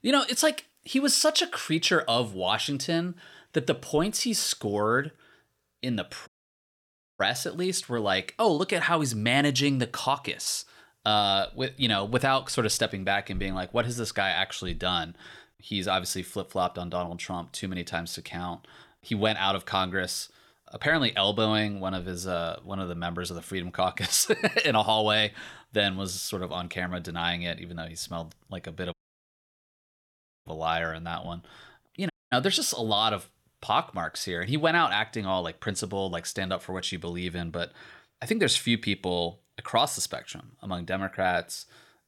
you know, it's like he was such a creature of Washington that the points he scored in the press, at least, were like, "Oh, look at how he's managing the caucus." Uh, with you know, without sort of stepping back and being like, "What has this guy actually done?" He's obviously flip-flopped on Donald Trump too many times to count. He went out of Congress. Apparently elbowing one of his uh, one of the members of the Freedom Caucus in a hallway, then was sort of on camera denying it, even though he smelled like a bit of a liar in that one. You know, there's just a lot of pockmarks here. And he went out acting all like principle, like stand up for what you believe in, but I think there's few people across the spectrum among Democrats.